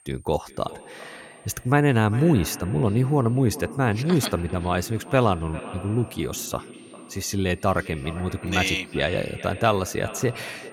kohtaan. Ja sitten kun mä en enää muista, mulla on niin huono muisti, että mä en muista, mitä mä oon esimerkiksi pelannut niin lukiossa, siis silleen tarkemmin, muuta kuin niin. ja jotain tällaisia. Et se,